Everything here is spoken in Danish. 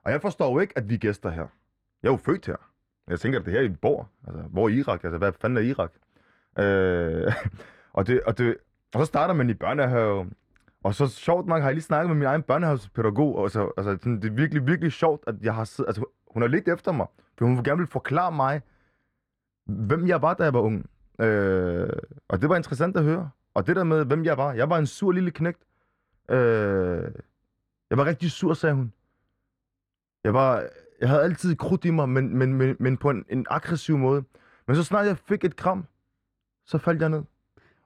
og jeg forstår jo ikke, at vi gæster her. Jeg er jo født her. Jeg tænker, at det her, I bor. Altså, hvor i Irak? Altså, hvad fanden er Irak? Øh, og, det, og, det, og så starter man i børnehave. Og så sjovt nok, har jeg lige snakket med min egen børnehavspædagog. altså, det er virkelig, virkelig sjovt, at jeg har altså, hun har ligget efter mig. For hun vil gerne ville forklare mig, hvem jeg var, da jeg var ung. Øh, og det var interessant at høre. Og det der med, hvem jeg var. Jeg var en sur lille knægt. Øh, jeg var rigtig sur, sagde hun. Jeg var, jeg havde altid krudt i mig, men, men, men, men på en, en aggressiv måde. Men så snart jeg fik et kram, så faldt jeg ned.